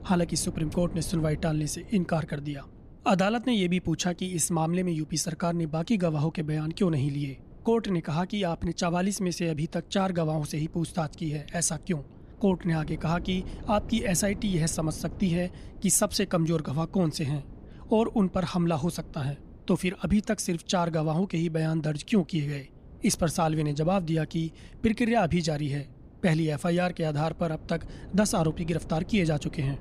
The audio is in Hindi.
हालांकि सुप्रीम कोर्ट ने सुनवाई टालने से इनकार कर दिया अदालत ने यह भी पूछा कि इस मामले में यूपी सरकार ने बाकी गवाहों के बयान क्यों नहीं लिए कोर्ट ने कहा कि आपने 44 में से अभी तक चार गवाहों से ही पूछताछ की है ऐसा क्यों कोर्ट ने आगे कहा कि आपकी एस यह समझ सकती है कि सबसे कमजोर गवाह कौन से हैं और उन पर हमला हो सकता है तो फिर अभी तक सिर्फ चार गवाहों के ही बयान दर्ज क्यों किए गए इस पर सालवे ने जवाब दिया कि प्रक्रिया अभी जारी है पहली एफआईआर के आधार पर अब तक दस आरोपी गिरफ्तार किए जा चुके हैं